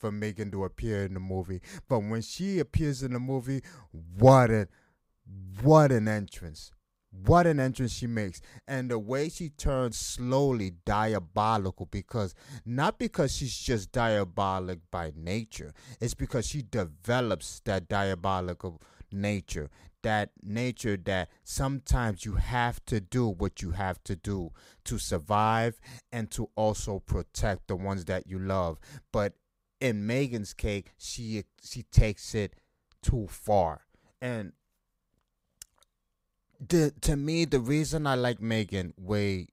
Megan to appear in the movie, But when she appears in the movie, what an what an entrance! What an entrance she makes, and the way she turns slowly diabolical because not because she's just diabolic by nature. it's because she develops that diabolical nature that nature that sometimes you have to do what you have to do to survive and to also protect the ones that you love. But in Megan's cake, she she takes it too far. And the to me the reason I like Megan way